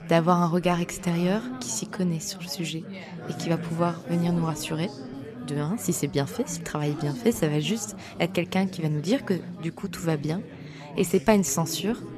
d'avoir un regard extérieur qui s'y connaît sur le sujet et qui va pouvoir venir nous rassurer de un si c'est bien fait si le travail est bien fait ça va juste être quelqu'un qui va nous dire que du coup tout va bien et c'est pas une censure